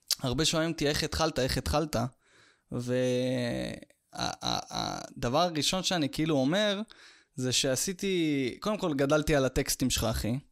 שמעים אותי איך התחלת, איך התחלת, ו... הדבר הראשון שאני כאילו אומר זה שעשיתי, קודם כל גדלתי על הטקסטים שלך,